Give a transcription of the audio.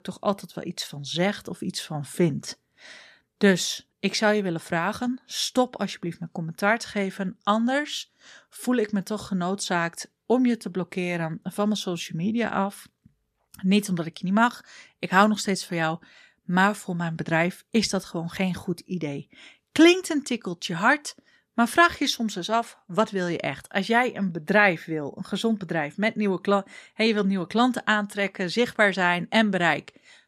toch altijd wel iets van zegt of iets van vindt. Dus ik zou je willen vragen: stop alsjeblieft met commentaar te geven. Anders voel ik me toch genoodzaakt om je te blokkeren van mijn social media af. Niet omdat ik je niet mag, ik hou nog steeds van jou. Maar voor mijn bedrijf is dat gewoon geen goed idee. Klinkt een tikkeltje hard. Maar vraag je soms eens af, wat wil je echt? Als jij een bedrijf wil, een gezond bedrijf met nieuwe klanten, en je wilt nieuwe klanten aantrekken, zichtbaar zijn en bereik,